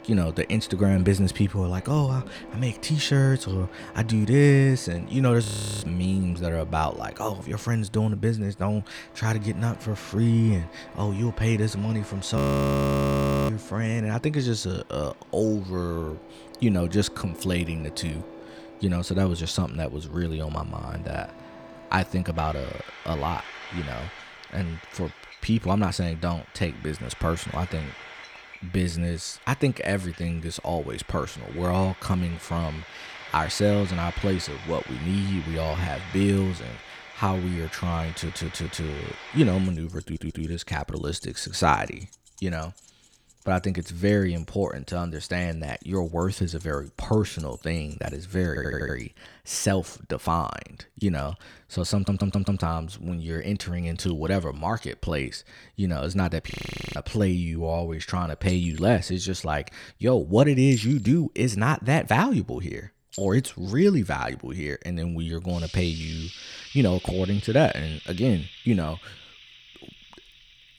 you know the Instagram business people are like oh I, I make t-shirts or I do this and you know there's these memes that are about like oh if your friend's doing a business don't try to get nothing for free and oh you'll pay this money from so your friend and I think it's just a, a over you know just conflating the two you know so that was just something that was really on my mind that I think about a, a lot, you know, and for people, I'm not saying don't take business personal. I think business, I think everything is always personal. We're all coming from ourselves and our place of what we need. We all have bills and how we are trying to, you know, maneuver through this capitalistic society, you know but I think it's very important to understand that your worth is a very personal thing that is very self-defined, you know. So sometimes when you're entering into whatever marketplace, you know, it's not that people to play you or always trying to pay you less. It's just like, yo, what it is you do is not that valuable here or it's really valuable here and then we are going to pay you, you know, according to that. And again, you know,